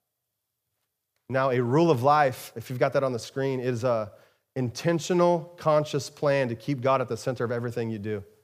now a rule of life if you've got that on the screen is an intentional conscious plan to keep god at the center of everything you do